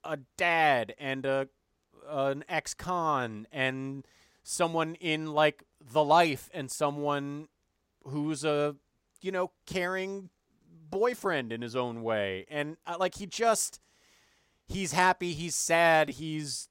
a, a dad and a an ex con and. Someone in like the life, and someone who's a you know caring boyfriend in his own way. And uh, like, he just he's happy, he's sad, he's